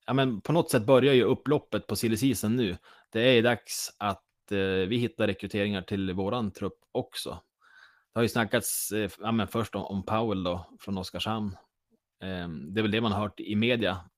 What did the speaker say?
ja men på något sätt börjar ju upploppet på Silly nu. Det är ju dags att eh, vi hittar rekryteringar till våran trupp också. Det har ju snackats eh, ja men först om Powell då, från Oskarshamn. Eh, det är väl det man har hört i media